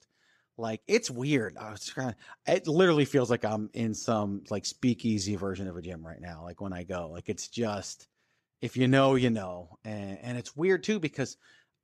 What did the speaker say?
like it's weird. I was just to, it literally feels like I'm in some like speakeasy version of a gym right now. Like when I go, like it's just if you know, you know, and, and it's weird too because.